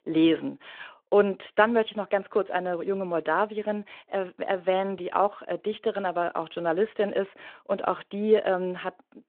lesen. Und dann möchte ich noch ganz kurz eine junge Moldawierin erwähnen, die auch Dichterin, aber auch Journalistin ist. Und auch die ähm, hat